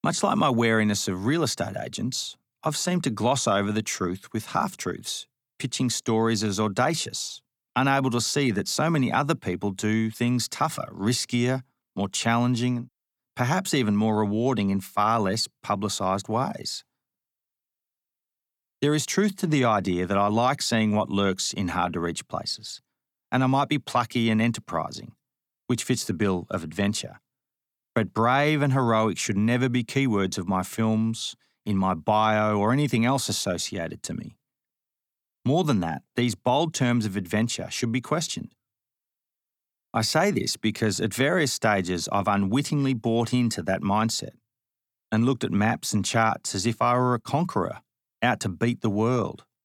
Much like my wariness of real estate agents, I've seemed to gloss over the truth with half truths. Pitching stories as audacious, unable to see that so many other people do things tougher, riskier, more challenging, perhaps even more rewarding in far less publicised ways. There is truth to the idea that I like seeing what lurks in hard to reach places, and I might be plucky and enterprising, which fits the bill of adventure. But brave and heroic should never be keywords of my films, in my bio, or anything else associated to me. More than that, these bold terms of adventure should be questioned. I say this because at various stages I've unwittingly bought into that mindset and looked at maps and charts as if I were a conqueror out to beat the world.